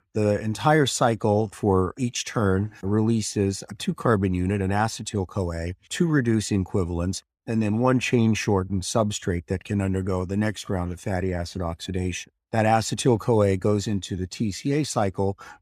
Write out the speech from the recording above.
The entire cycle for each turn releases a two-carbon unit an acetyl-CoA, two reducing equivalents, and then one chain shortened substrate that can undergo the next round of fatty acid oxidation. That acetyl CoA goes into the TCA cycle,